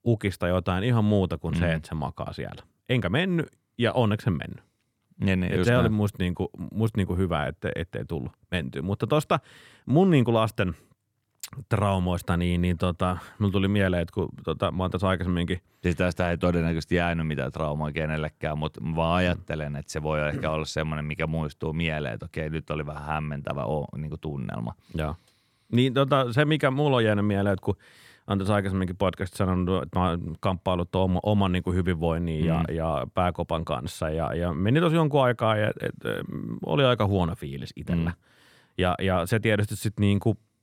ukista jotain ihan muuta kuin mm. se, että se makaa siellä. Enkä mennyt ja onneksi mennyt. Niin, se niin. oli musta niinku, musta niinku hyvä, että, ettei tullut menty. Mutta tuosta mun niinku lasten, traumoista, niin, niin tota, mulla tuli mieleen, että kun tota, mä oon tässä aikaisemminkin. Siis tästä ei todennäköisesti jäänyt mitään traumaa kenellekään, mutta mä vaan ajattelen, että se voi ehkä olla semmoinen, mikä muistuu mieleen, että okei, nyt oli vähän hämmentävä niin kuin tunnelma. Joo. Niin tota, se, mikä mulla on jäänyt mieleen, että kun taas aikaisemminkin podcastissa sanonut, että mä oon oman, oman niin kuin hyvinvoinnin mm. ja, ja pääkopan kanssa ja, ja meni tosiaan jonkun aikaa ja et, et, oli aika huono fiilis itsellä. Mm. Ja, ja se tietysti sitten niin kuin